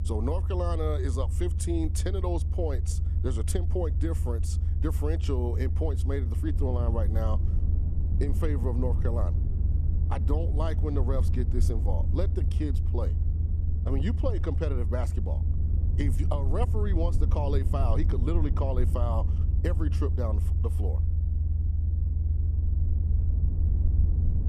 So North Carolina is up 15, 10 of those points. There's a 10 point difference, differential in points made at the free throw line right now in favor of North Carolina. I don't like when the refs get this involved. Let the kids play. I mean, you play competitive basketball. If a referee wants to call a foul, he could literally call a foul every trip down the floor.